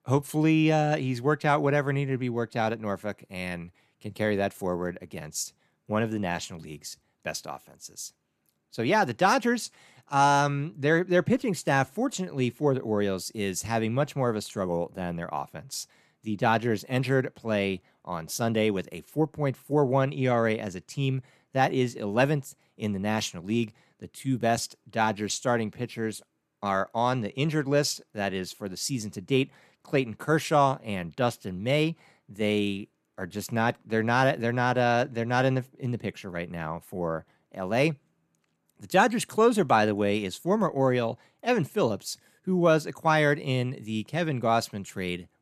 hopefully, uh, he's worked out whatever needed to be worked out at Norfolk and can carry that forward against one of the National League's best offenses. So, yeah, the Dodgers, um, their their pitching staff, fortunately for the Orioles, is having much more of a struggle than their offense. The Dodgers entered play on Sunday with a 4.41 ERA as a team that is 11th in the National League. The two best Dodgers starting pitchers are on the injured list that is for the season to date, Clayton Kershaw and Dustin May. They are just not they're not they're not uh, they're not in the in the picture right now for LA. The Dodgers closer by the way is former Oriole Evan Phillips. Who was acquired in the Kevin Gossman trade